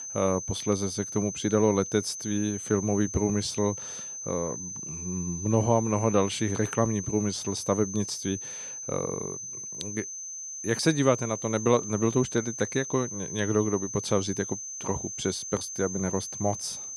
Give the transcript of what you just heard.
Eh, Posledně se k tomu přidalo letectví, filmový průmysl, eh, mnoho a mnoho dalších reklamní průmysl, stavebnictví. Eh, jak se díváte na to, nebylo, nebylo, to už tedy taky jako někdo, kdo by potřeboval vzít jako trochu přes prsty, aby nerost moc?